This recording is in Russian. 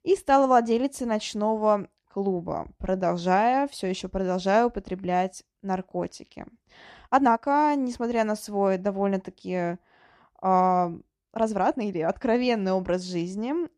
и стала владелицей ночного клуба, продолжая все еще продолжая употреблять наркотики. Однако, несмотря на свой довольно-таки э, развратный или откровенный образ жизни,